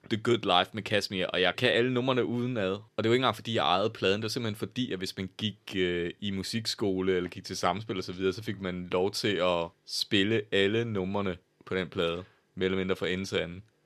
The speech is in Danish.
Good Life med Kazmir, og jeg kan alle numrene uden ad. Og det var ikke engang, fordi jeg ejede pladen, det var simpelthen fordi, at hvis man gik øh, i musikskole, eller gik til samspil og så videre, så fik man lov til at spille alle numrene på den plade, mellem eller der fra en til anden.